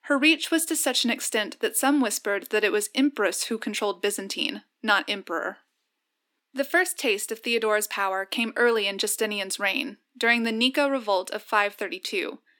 Her reach was to such an extent that some whispered that it was Empress who controlled Byzantine, not Emperor. The first taste of Theodora's power came early in Justinian's reign during the Nika Revolt of 532.